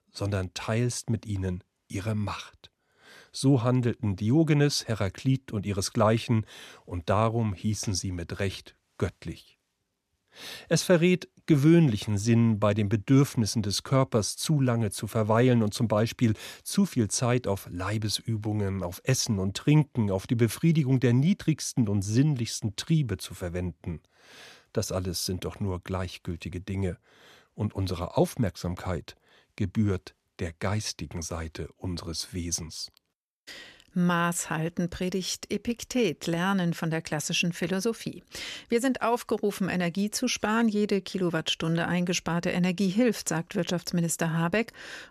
sondern teilst mit ihnen ihre Macht. So handelten Diogenes, Heraklit und ihresgleichen, und darum hießen sie mit Recht göttlich. Es verrät gewöhnlichen Sinn, bei den Bedürfnissen des Körpers zu lange zu verweilen und zum Beispiel zu viel Zeit auf Leibesübungen, auf Essen und Trinken, auf die Befriedigung der niedrigsten und sinnlichsten Triebe zu verwenden. Das alles sind doch nur gleichgültige Dinge, und unsere Aufmerksamkeit gebührt der geistigen Seite unseres Wesens. Maßhalten predigt Epiktet, lernen von der klassischen Philosophie. Wir sind aufgerufen Energie zu sparen, jede Kilowattstunde eingesparte Energie hilft, sagt Wirtschaftsminister Habeck.